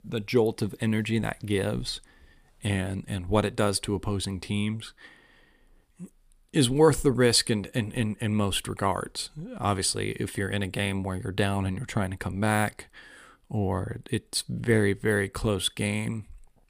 the the jolt of energy that gives and and what it does to opposing teams is worth the risk in, in, in, in most regards. Obviously if you're in a game where you're down and you're trying to come back or it's very, very close game,